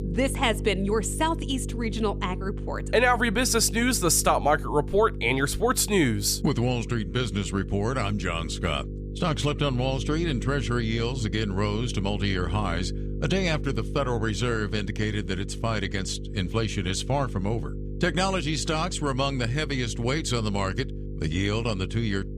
This has been your Southeast Regional Ag Report. And now for your business news, the stock market report, and your sports news. With the Wall Street Business Report, I'm John Scott. Stocks slipped on Wall Street, and treasury yields again rose to multi year highs a day after the Federal Reserve indicated that its fight against inflation is far from over. Technology stocks were among the heaviest weights on the market. The yield on the two year